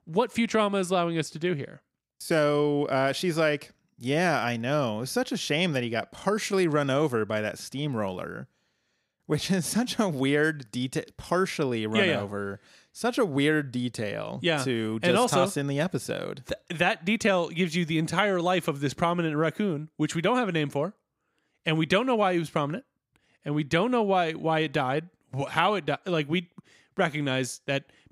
what Futurama is allowing us to do here. So uh, she's like, yeah, I know. It's such a shame that he got partially run over by that steamroller, which is such a weird detail. Partially run yeah, yeah. over. Such a weird detail yeah. to just and also, toss in the episode. Th- that detail gives you the entire life of this prominent raccoon, which we don't have a name for. And we don't know why he was prominent. And we don't know why, why it died. How it died. Like, we... Recognize that